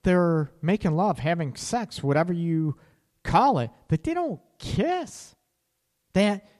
they're making love, having sex, whatever you call it, that they don't kiss that